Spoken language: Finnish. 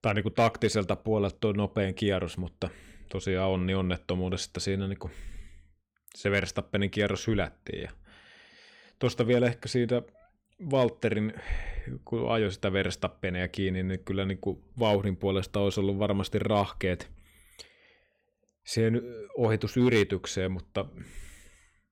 tai niinku taktiselta puolelta tuo nopein kierros, mutta tosiaan on niin onnettomuudessa, että siinä niinku se Verstappenin kierros hylättiin. Ja... Tuosta tosta vielä ehkä siitä Walterin, kun ajoi sitä Verstappenia kiinni, niin kyllä niinku vauhdin puolesta olisi ollut varmasti rahkeet, siihen ohitusyritykseen, mutta